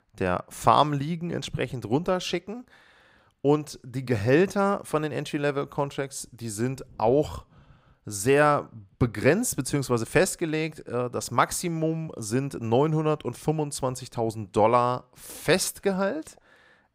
der Farm-Ligen entsprechend runterschicken. Und die Gehälter von den Entry-Level-Contracts, die sind auch. Sehr begrenzt bzw. festgelegt. Das Maximum sind 925.000 Dollar Festgehalt.